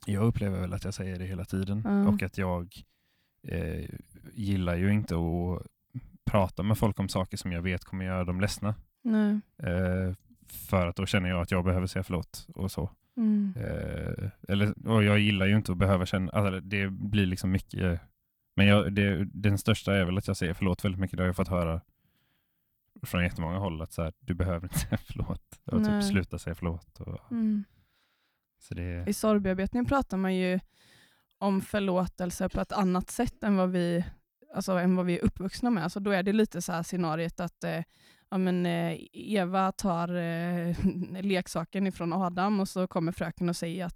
Jag upplever väl att jag säger det hela tiden. Mm. Och att Jag eh, gillar ju inte att prata med folk om saker som jag vet kommer göra dem ledsna. Nej. För att då känner jag att jag behöver säga förlåt. och så mm. Eller, och Jag gillar ju inte att behöva känna, alltså det blir liksom mycket, men jag, det, den största är väl att jag säger förlåt väldigt mycket. Det har jag fått höra från jättemånga håll, att så här, du behöver inte säga förlåt. Att typ sluta säga förlåt. Och, mm. så det... I sorgbearbetningen pratar man ju om förlåtelse på ett annat sätt än vad vi Alltså, än vad vi är uppvuxna med. Alltså, då är det lite såhär scenariot att eh, ja, men, eh, Eva tar eh, leksaken ifrån Adam och så kommer fröken och säger